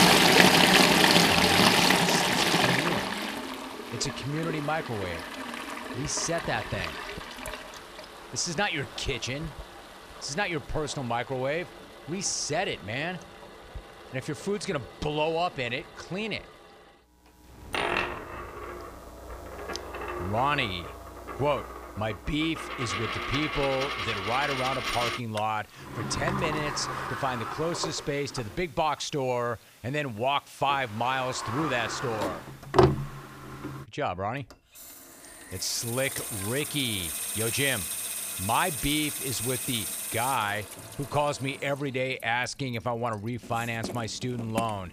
Come on man, we sh- it's it's communal. It's a community microwave. Reset that thing. This is not your kitchen. This is not your personal microwave. Reset it, man. And if your food's going to blow up in it, clean it. Ronnie, quote my beef is with the people that ride around a parking lot for 10 minutes to find the closest space to the big box store and then walk five miles through that store. Good job, Ronnie. It's Slick Ricky. Yo, Jim. My beef is with the guy who calls me every day asking if I want to refinance my student loan.